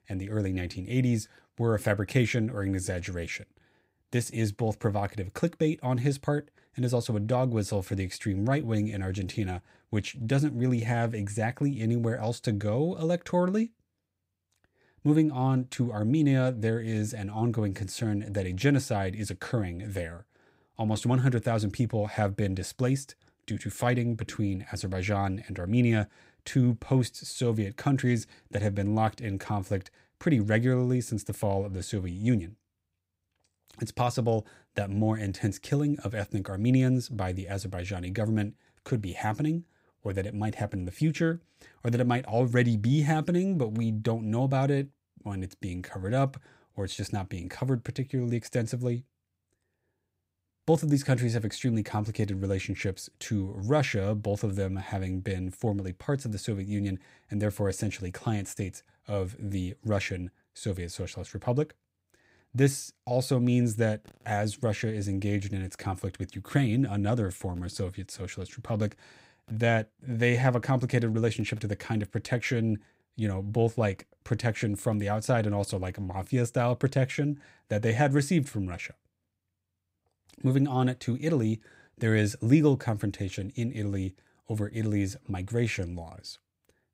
and the early 1980s were a fabrication or an exaggeration. This is both provocative clickbait on his part and is also a dog whistle for the extreme right wing in Argentina, which doesn't really have exactly anywhere else to go electorally. Moving on to Armenia, there is an ongoing concern that a genocide is occurring there. Almost 100,000 people have been displaced due to fighting between Azerbaijan and Armenia, two post Soviet countries that have been locked in conflict pretty regularly since the fall of the Soviet Union. It's possible that more intense killing of ethnic Armenians by the Azerbaijani government could be happening, or that it might happen in the future, or that it might already be happening, but we don't know about it when it's being covered up, or it's just not being covered particularly extensively. Both of these countries have extremely complicated relationships to Russia, both of them having been formerly parts of the Soviet Union and therefore essentially client states of the Russian Soviet Socialist Republic this also means that as russia is engaged in its conflict with ukraine another former soviet socialist republic that they have a complicated relationship to the kind of protection you know both like protection from the outside and also like mafia style protection that they had received from russia moving on to italy there is legal confrontation in italy over italy's migration laws